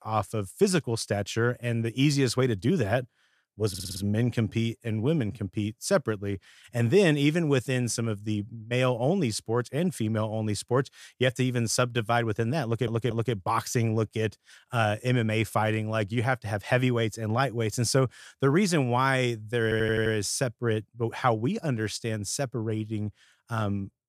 off of physical stature. And the easiest way to do that. Was men compete and women compete separately. And then, even within some of the male only sports and female only sports, you have to even subdivide within that. Look at boxing, look at uh, MMA fighting. Like you have to have heavyweights and lightweights. And so, the reason why there is separate, but how we understand separating um,